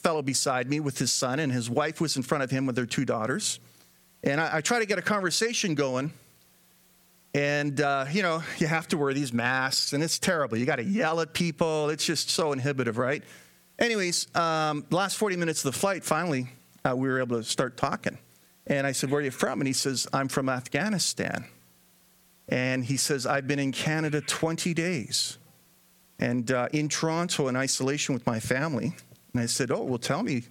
fellow beside me with his son, and his wife was in front of him with their two daughters. And I, I try to get a conversation going, and uh, you know, you have to wear these masks, and it's terrible. You got to yell at people, it's just so inhibitive, right? Anyways, um, last 40 minutes of the flight, finally, uh, we were able to start talking. And I said, Where are you from? And he says, I'm from Afghanistan. And he says, I've been in Canada 20 days and uh, in Toronto in isolation with my family. And I said, oh, well, tell me